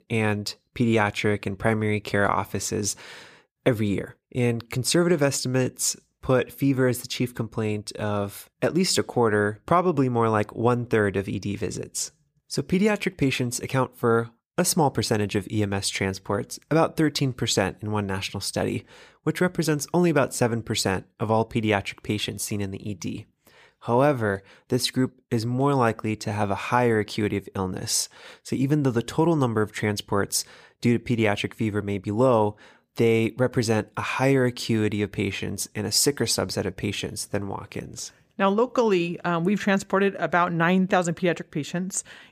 and pediatric and primary care offices every year. And conservative estimates put fever as the chief complaint of at least a quarter, probably more like one third of ED visits. So pediatric patients account for a small percentage of EMS transports, about 13% in one national study, which represents only about 7% of all pediatric patients seen in the ED. However, this group is more likely to have a higher acuity of illness. So, even though the total number of transports due to pediatric fever may be low, they represent a higher acuity of patients and a sicker subset of patients than walk ins. Now, locally, um, we've transported about 9,000 pediatric patients